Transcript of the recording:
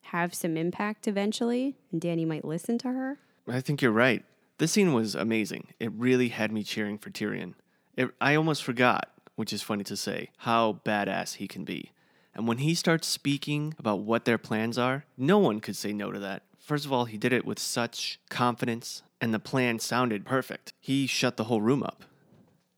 have some impact eventually, and Danny might listen to her. I think you're right. This scene was amazing. It really had me cheering for Tyrion. It, I almost forgot, which is funny to say, how badass he can be. And when he starts speaking about what their plans are, no one could say no to that. First of all, he did it with such confidence, and the plan sounded perfect. He shut the whole room up.